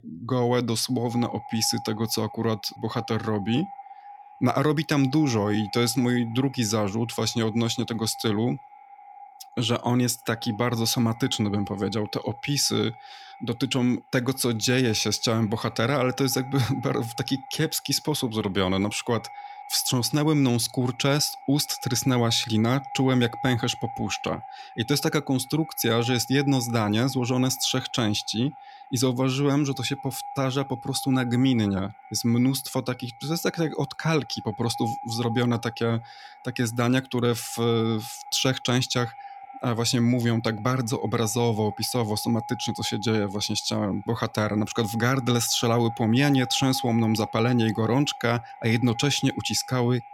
gołe, dosłowne opisy tego, co akurat bohater robi. No a robi tam dużo, i to jest mój drugi zarzut, właśnie odnośnie tego stylu. Że on jest taki bardzo somatyczny, bym powiedział. Te opisy dotyczą tego, co dzieje się z ciałem bohatera, ale to jest jakby w taki kiepski sposób zrobione. Na przykład wstrząsnęły mną skórcze, z ust trysnęła ślina, czułem, jak pęcherz popuszcza. I to jest taka konstrukcja, że jest jedno zdanie złożone z trzech części i zauważyłem, że to się powtarza po prostu na nagminnie. Jest mnóstwo takich, to jest tak jak od kalki, po prostu zrobione takie, takie zdania, które w, w trzech częściach. A właśnie mówią tak bardzo obrazowo, opisowo, somatycznie, co się dzieje, właśnie z ciałem. Bohatera. Na przykład w gardle strzelały płomienie, trzęsło mną zapalenie i gorączka, a jednocześnie uciskały